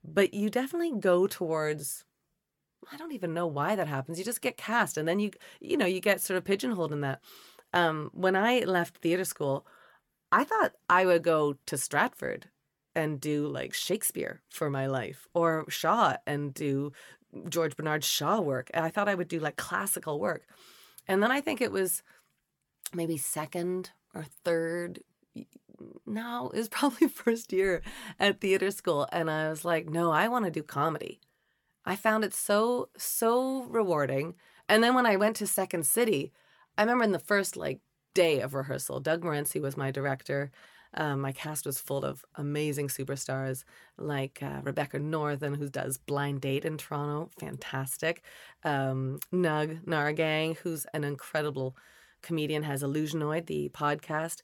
but you definitely go towards, I don't even know why that happens. You just get cast and then you, you know, you get sort of pigeonholed in that. Um, when I left theater school, I thought I would go to Stratford and do like shakespeare for my life or shaw and do george bernard shaw work And i thought i would do like classical work and then i think it was maybe second or third now is probably first year at theater school and i was like no i want to do comedy i found it so so rewarding and then when i went to second city i remember in the first like day of rehearsal doug morency was my director um, my cast was full of amazing superstars like uh, Rebecca Northern who does Blind Date in Toronto. Fantastic. Um, Nug Nargang, who's an incredible comedian, has Illusionoid, the podcast.